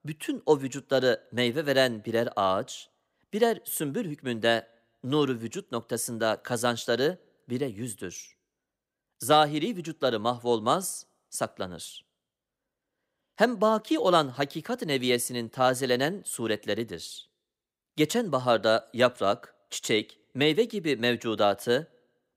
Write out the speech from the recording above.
bütün o vücutları meyve veren birer ağaç, birer sümbül hükmünde nuru vücut noktasında kazançları bire yüzdür. Zahiri vücutları mahvolmaz, saklanır. Hem baki olan hakikat neviyesinin tazelenen suretleridir. Geçen baharda yaprak, çiçek, meyve gibi mevcudatı